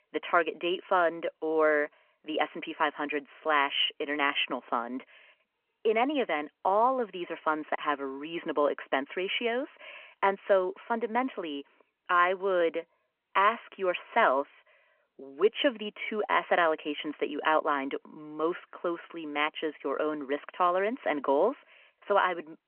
the target date fund or the S and P five hundred slash international fund, in any event, all of these are funds that have reasonable expense ratios. And so, fundamentally, I would ask yourself which of the two asset allocations that you outlined most closely matches your own risk tolerance and goals. So, I would